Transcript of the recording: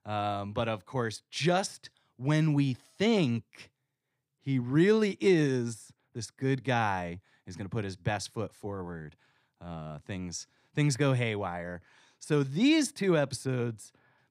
Um, but of course, just when we think he really is this good guy, is gonna put his best foot forward. Uh, things things go haywire, so these two episodes,